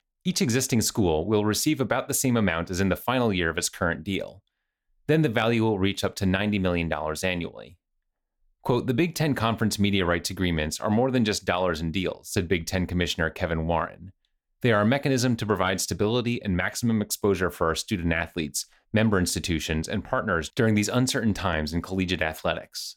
each existing school will receive about the same amount as in the final year of its current deal. Then the value will reach up to $90 million annually. Quote, the Big Ten Conference Media Rights Agreements are more than just dollars and deals, said Big Ten Commissioner Kevin Warren. They are a mechanism to provide stability and maximum exposure for our student athletes, member institutions, and partners during these uncertain times in collegiate athletics.